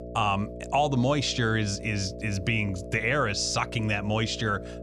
um, all the moisture is is is being the air is sucking that moisture